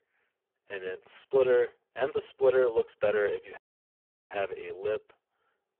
and it's splitter and the splitter looks better if you have a lip